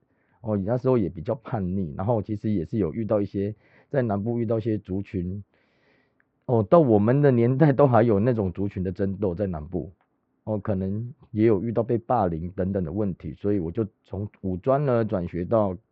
。哦，你那时候也比较叛逆，然后其实也是有遇到一些在南部遇到一些族群，哦，到我们的年代都还有那种族群的争斗在南部。哦，可能也有遇到被霸凌等等的问题，所以我就从五专呢转学到